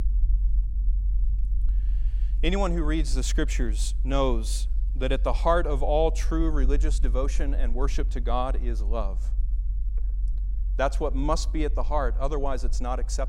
Anyone who reads the scriptures knows that at the heart of all true religious devotion and worship to God is love that's what must be at the heart otherwise it's not